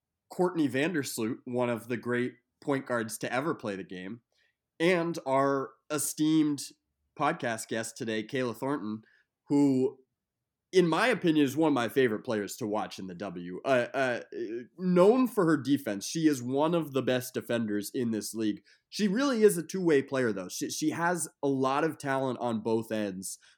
Courtney Vandersloot, one of the great point guards to ever play the game and our esteemed podcast guest today Kayla Thornton who in my opinion is one of my favorite players to watch in the W uh, uh known for her defense she is one of the best defenders in this league she really is a two-way player though she she has a lot of talent on both ends